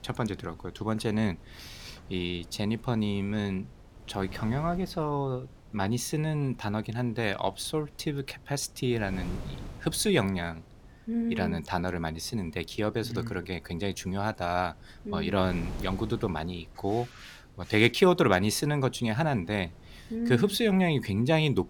첫 번째 들었고요. 두 번째는 이 제니퍼님은 저희 경영학에서 많이 쓰는 단어긴 한데, absorptive capacity라는 이 흡수 역량. 음. 이라는 단어를 많이 쓰는데 기업에서도 음. 그런 게 굉장히 중요하다. 음. 뭐 이런 연구들도 많이 있고 뭐 되게 키워드를 많이 쓰는 것 중에 하나인데 음. 그 흡수 역량이 굉장히